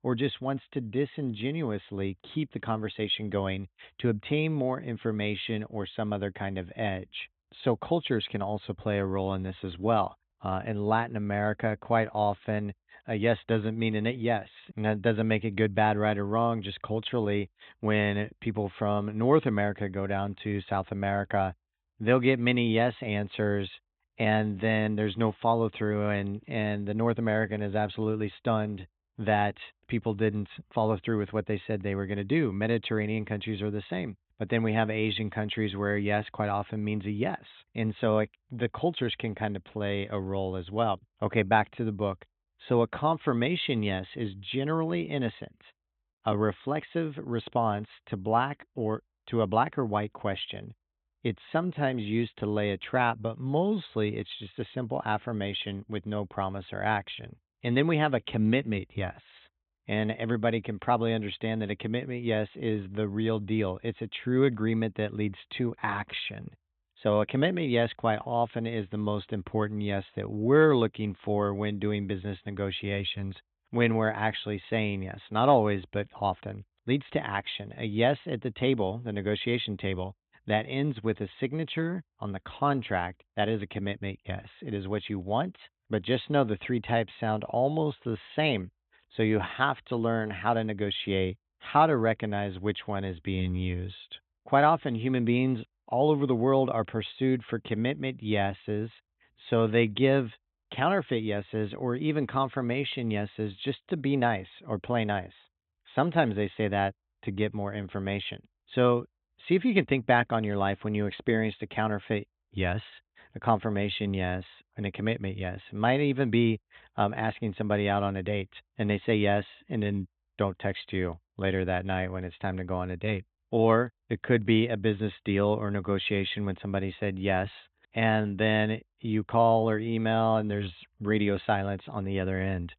or just wants to disingenuously keep the conversation going to obtain more information or some other kind of edge. So, cultures can also play a role in this as well. Uh, in Latin America, quite often, a yes doesn't mean a yes. And that doesn't make it good, bad, right, or wrong. Just culturally, when people from North America go down to South America, they'll get many yes answers and then there's no follow through. And, and the North American is absolutely stunned that people didn't follow through with what they said they were going to do. Mediterranean countries are the same but then we have asian countries where yes quite often means a yes and so it, the cultures can kind of play a role as well okay back to the book so a confirmation yes is generally innocent a reflexive response to black or to a black or white question it's sometimes used to lay a trap but mostly it's just a simple affirmation with no promise or action and then we have a commitment yes and everybody can probably understand that a commitment yes is the real deal. It's a true agreement that leads to action. So a commitment yes quite often is the most important yes that we're looking for when doing business negotiations, when we're actually saying yes, not always but often, leads to action. A yes at the table, the negotiation table that ends with a signature on the contract that is a commitment yes. It is what you want, but just know the three types sound almost the same. So, you have to learn how to negotiate, how to recognize which one is being used. Quite often, human beings all over the world are pursued for commitment yeses. So, they give counterfeit yeses or even confirmation yeses just to be nice or play nice. Sometimes they say that to get more information. So, see if you can think back on your life when you experienced a counterfeit. Yes, a confirmation, yes, and a commitment, yes. It might even be um, asking somebody out on a date and they say yes and then don't text you later that night when it's time to go on a date. Or it could be a business deal or negotiation when somebody said yes and then you call or email and there's radio silence on the other end.